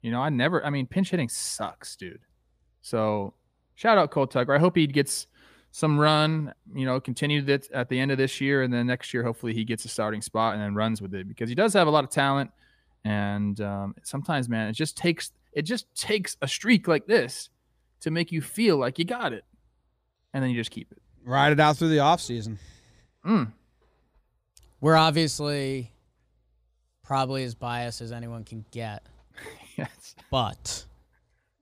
you know. I never, I mean, pinch hitting sucks, dude. So, shout out Cole Tucker. I hope he gets some run, you know. continued it at the end of this year and then next year. Hopefully, he gets a starting spot and then runs with it because he does have a lot of talent. And um, sometimes, man, it just takes it just takes a streak like this to make you feel like you got it, and then you just keep it. Ride it out through the off season. Hmm. We're obviously probably as biased as anyone can get. Yes. But,